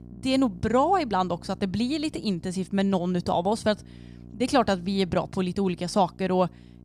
det är nog bra ibland också att det blir lite intensivt med någon av oss för att det är klart att vi är bra på lite olika saker och